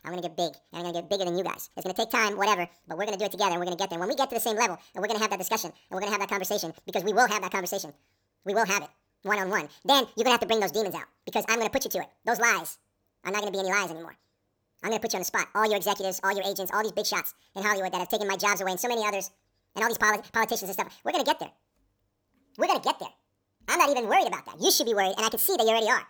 I'm going to get big and I'm going to get bigger than you guys. It's going to take time, whatever, but we're going to do it together and we're going to get there. And when we get to the same level we're going to have that discussion, and we're going to have that conversation, because we will have that conversation, we will have it one-on-one. Then you're going to have to bring those demons out, because I'm going to put you to it. Those lies are not going to be any lies anymore. I'm going to put you on the spot. All your executives, all your agents, all these big shots in Hollywood that have taken my jobs away and so many others, and all these polit- politicians and stuff. We're going to get there. We're going to get there. I'm not even worried about that. You should be worried and I can see that you already are.